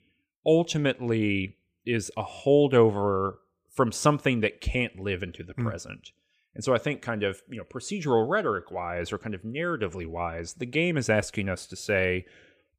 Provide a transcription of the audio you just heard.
ultimately is a holdover from something that can't live into the mm. present. And so I think kind of, you know, procedural rhetoric-wise or kind of narratively wise, the game is asking us to say.